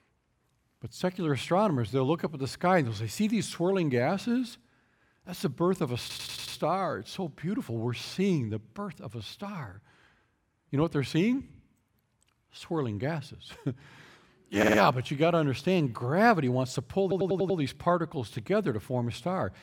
But secular astronomers, they'll look up at the sky and they'll say, See these swirling gases? That's the birth of a star. It's so beautiful. We're seeing the birth of a star. You know what they're seeing? swirling gases yeah but you got to understand gravity wants to pull these particles together to form a star